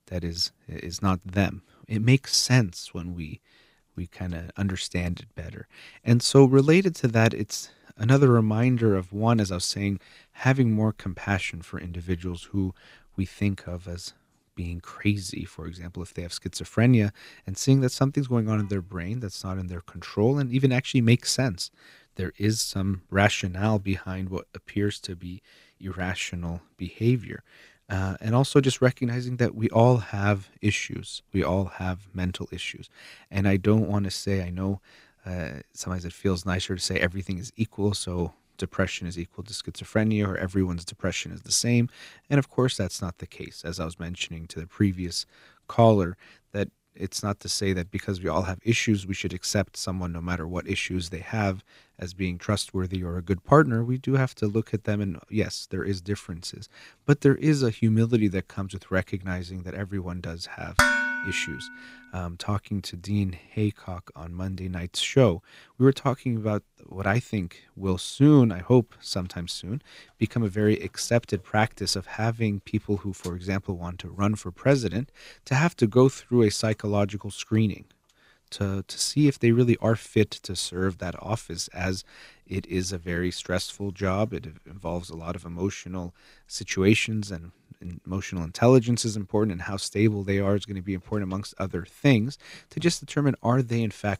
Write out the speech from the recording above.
that is is not them. It makes sense when we we kind of understand it better. And so related to that, it's another reminder of one, as I was saying, having more compassion for individuals who we think of as. Being crazy, for example, if they have schizophrenia and seeing that something's going on in their brain that's not in their control and even actually makes sense. There is some rationale behind what appears to be irrational behavior. Uh, and also just recognizing that we all have issues. We all have mental issues. And I don't want to say, I know uh, sometimes it feels nicer to say everything is equal. So depression is equal to schizophrenia or everyone's depression is the same and of course that's not the case as I was mentioning to the previous caller that it's not to say that because we all have issues we should accept someone no matter what issues they have as being trustworthy or a good partner we do have to look at them and yes there is differences but there is a humility that comes with recognizing that everyone does have Issues. Um, talking to Dean Haycock on Monday night's show, we were talking about what I think will soon, I hope sometime soon, become a very accepted practice of having people who, for example, want to run for president to have to go through a psychological screening to, to see if they really are fit to serve that office, as it is a very stressful job. It involves a lot of emotional situations and emotional intelligence is important and how stable they are is going to be important amongst other things to just determine are they in